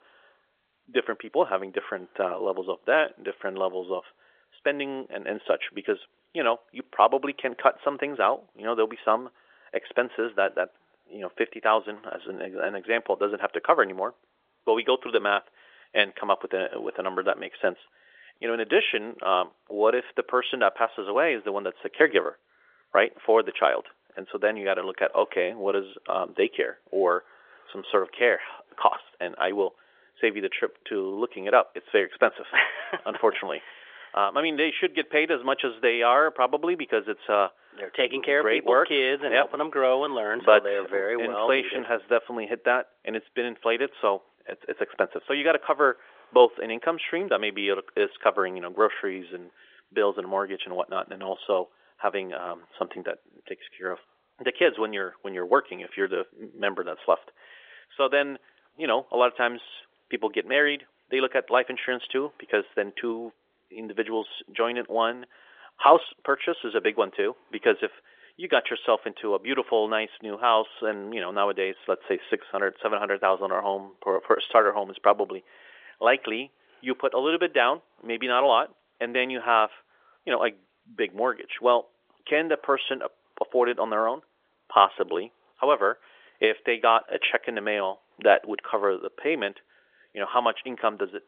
different people having different uh, levels of that, different levels of spending, and, and such. Because you know you probably can cut some things out. You know there'll be some expenses that that you know fifty thousand as an, an example doesn't have to cover anymore. But we go through the math and come up with a with a number that makes sense. You know, in addition, um, what if the person that passes away is the one that's a caregiver, right, for the child? And so then you gotta look at, okay, what is um they care or some sort of care cost and I will save you the trip to looking it up. It's very expensive, unfortunately. um, I mean they should get paid as much as they are, probably because it's uh They're taking care of people's work. kids and yep. helping them grow and learn, but so they're very inflation well. Inflation has definitely hit that and it's been inflated, so it's it's expensive. So you gotta cover Both an income stream that maybe is covering you know groceries and bills and mortgage and whatnot, and also having um, something that takes care of the kids when you're when you're working if you're the member that's left. So then you know a lot of times people get married. They look at life insurance too because then two individuals join in one. House purchase is a big one too because if you got yourself into a beautiful nice new house and you know nowadays let's say six hundred seven hundred thousand our home for a starter home is probably likely you put a little bit down maybe not a lot and then you have you know a big mortgage well can the person afford it on their own possibly however if they got a check in the mail that would cover the payment you know how much income does it